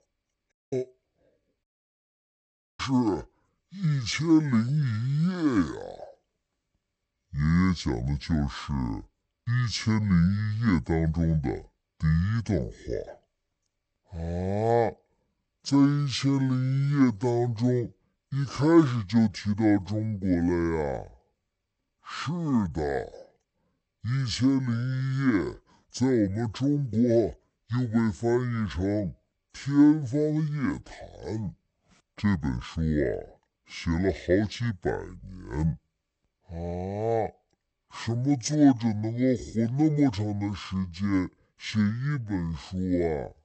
？，是《一千零一夜、啊》呀。爷爷讲的就是《一千零一夜》当中的第一段话啊，在《一千零一夜》当中一开始就提到中国了呀。是的。一千零一夜在我们中国又被翻译成《天方夜谭》。这本书啊，写了好几百年啊！什么作者能够活那么长的时间写一本书啊？哈哈